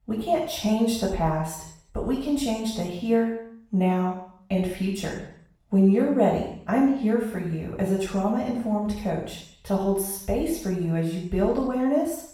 We can't change the past, but we can change the here, now, and future. When you're ready, I'm here for you as a trauma informed coach to hold space for you as you build awareness